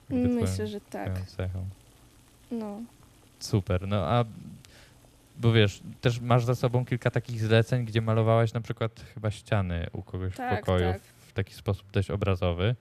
Myślę, twoim, że tak. cechą. No. Super. No a, bo wiesz, też masz za sobą kilka takich zleceń, gdzie malowałaś na przykład chyba ściany u kogoś w tak, pokoju tak. w taki sposób dość obrazowy.